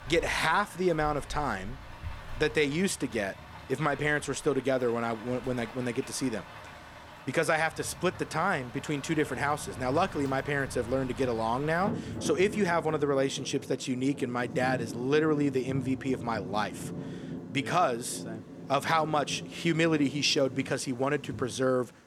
get half the amount of time that they used to get if my parents were still together when I when when they, when they get to see them. Because I have to split the time between two different houses. Now, luckily, my parents have learned to get along now. So, if you have one of the relationships that's unique, and my dad is literally the MVP of my life because yeah, of how much humility he showed because he wanted to preserve